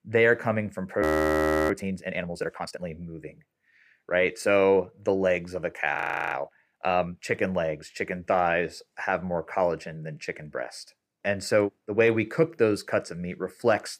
they are coming from proteins and animals that are constantly moving right so the legs of a cow um, chicken legs chicken thighs have more collagen than chicken breast and so the way we cook those cuts of meat reflects